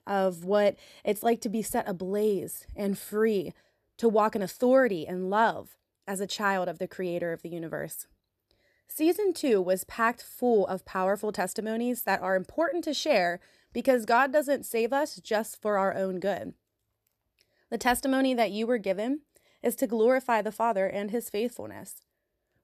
of what it's like to be set ablaze and free, to walk in authority and love. As a child of the creator of the universe, season two was packed full of powerful testimonies that are important to share because God doesn't save us just for our own good. The testimony that you were given is to glorify the Father and his faithfulness,